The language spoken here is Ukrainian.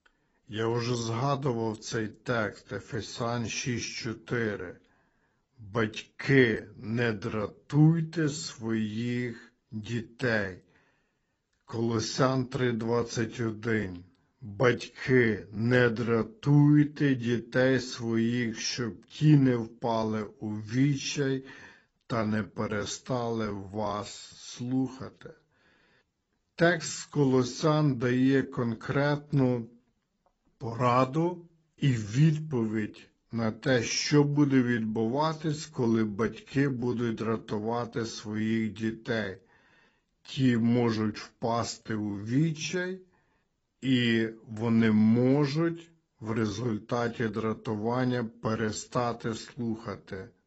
Я вже згадував цей текст Ефесян 6.4 Батьки, не дратуйте своїх дітей. Колосян 3,21 Батьки не дратуйте дітей своїх, щоб ті не впали у вічай та не перестали вас слухати. Текст з Колосян дає конкретну пораду. І відповідь на те, що буде відбуватись, коли батьки будуть дратувати своїх дітей, ті можуть впасти у вічай, і вони можуть в результаті дратування перестати слухати